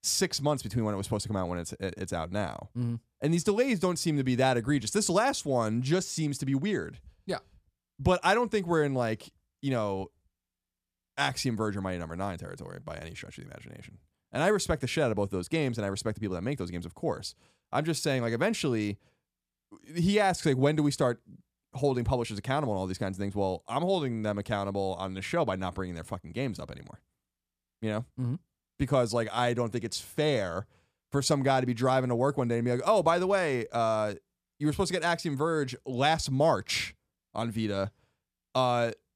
six months between when it was supposed to come out and when it's it's out now mm-hmm. and these delays don't seem to be that egregious this last one just seems to be weird yeah but i don't think we're in like you know axiom verge or number no. nine territory by any stretch of the imagination and i respect the shit out of both those games and i respect the people that make those games of course i'm just saying like eventually he asks like when do we start holding publishers accountable and all these kinds of things well i'm holding them accountable on the show by not bringing their fucking games up anymore you know mm-hmm because like I don't think it's fair for some guy to be driving to work one day and be like, oh, by the way, uh, you were supposed to get Axiom Verge last March on Vita. Uh,